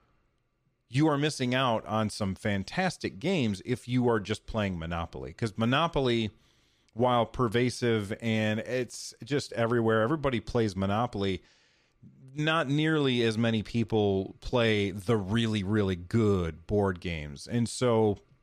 you are missing out on some fantastic games if you are just playing Monopoly cuz Monopoly while pervasive and it's just everywhere everybody plays monopoly not nearly as many people play the really really good board games and so